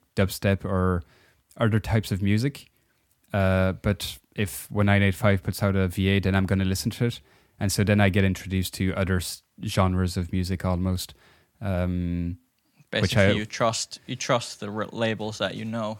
dubstep or other types of music uh, but if when 985 puts out a va then i'm going to listen to it and so then I get introduced to other s- genres of music almost. Um, Basically, I, you trust you trust the re- labels that you know.